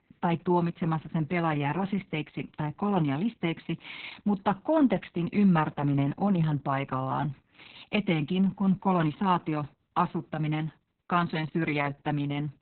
tai tuomitsemassa sen pelaajia rasisteiksi tai kolonialisteiksi, mutta kontekstin ymmärtäminen on ihan paikallaan. Etenkin kun kolonisaatio, asuttaminen, kansojen syrjäyttäminen